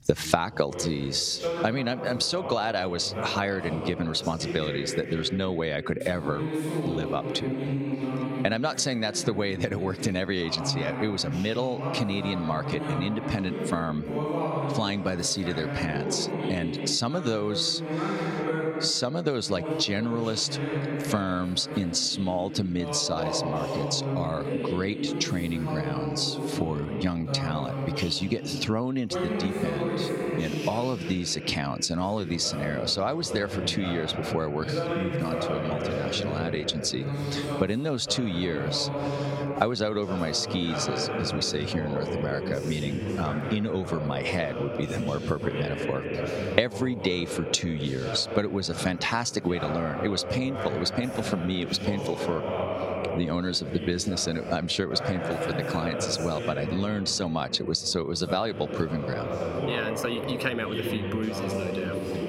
the faculties I mean, I'm, I'm so glad I was hired and given responsibilities that there's no way I could ever live up to. And I'm not saying that's the way that it worked in every agency. It was a middle Canadian market, an independent firm flying by the seat of their pants. And some of those, some of those like generalist firms in small to mid sized markets are great training grounds for young talent because you get thrown into the deep end in all of these accounts and all of these scenarios so i was there for two years before i worked moved on to a multinational ad agency but in those two years i was out over my skis as as we say here in north america meaning um, in over my head would be the more appropriate metaphor every day for two years but it was a fantastic way to learn it was painful it was painful for me it was painful for the owners of the business and it, i'm sure it was painful for the clients as well but i learned so much it was so it was a valuable proving ground yeah, and so you came out with a few bruises, no doubt.